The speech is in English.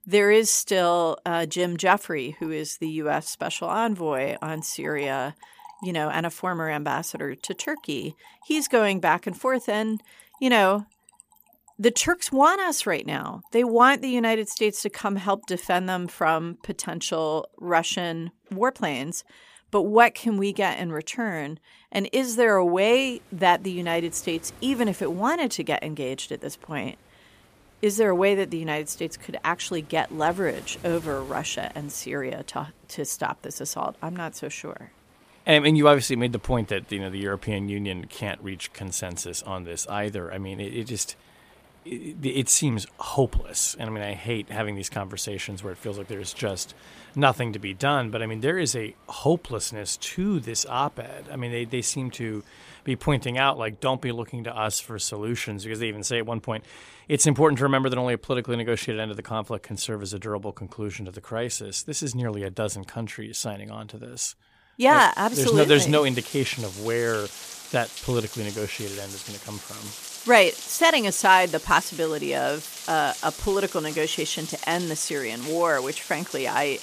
There is still uh, Jim Jeffrey, who is the US special envoy on Syria. You know, and a former ambassador to Turkey, he's going back and forth. And, you know, the Turks want us right now. They want the United States to come help defend them from potential Russian warplanes. But what can we get in return? And is there a way that the United States, even if it wanted to get engaged at this point, is there a way that the United States could actually get leverage over Russia and Syria to, to stop this assault? I'm not so sure. And I mean, you obviously made the point that you know the European Union can't reach consensus on this either. I mean, it, it just it, it seems hopeless. And I mean, I hate having these conversations where it feels like there is just nothing to be done. But I mean, there is a hopelessness to this op-ed. I mean, they they seem to be pointing out like don't be looking to us for solutions because they even say at one point it's important to remember that only a politically negotiated end of the conflict can serve as a durable conclusion to the crisis. This is nearly a dozen countries signing on to this. Yeah, like, absolutely. There's no, there's no indication of where that politically negotiated end is going to come from. Right. Setting aside the possibility of uh, a political negotiation to end the Syrian war, which frankly I